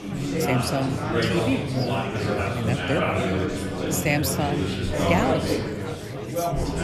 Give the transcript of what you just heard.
Samsung TVs, right? I mean that they're big. Samsung Galaxy, right? It's